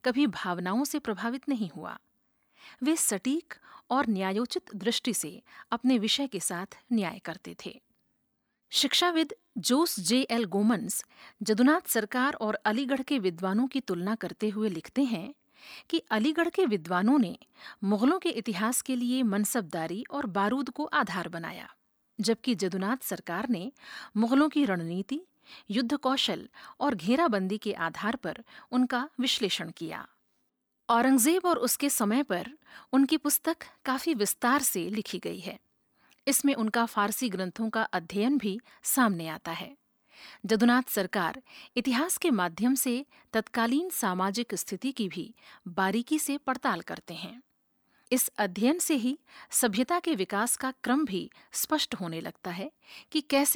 कभी भावनाओं से प्रभावित नहीं हुआ वे सटीक और न्यायोचित दृष्टि से अपने विषय के साथ न्याय करते थे शिक्षाविद जोस जे एल गोमन्स जदुनाथ सरकार और अलीगढ़ के विद्वानों की तुलना करते हुए लिखते हैं कि अलीगढ़ के विद्वानों ने मुगलों के इतिहास के लिए मनसबदारी और बारूद को आधार बनाया जबकि जदुनाथ सरकार ने मुगलों की रणनीति युद्ध कौशल और घेराबंदी के आधार पर उनका विश्लेषण किया औरंगजेब और उसके समय पर उनकी पुस्तक काफी विस्तार से लिखी गई है इसमें उनका फारसी ग्रंथों का अध्ययन भी सामने आता है जदुनाथ सरकार इतिहास के माध्यम से तत्कालीन सामाजिक स्थिति की भी बारीकी से पड़ताल करते हैं इस अध्ययन से ही सभ्यता के विकास का क्रम भी स्पष्ट होने लगता है कि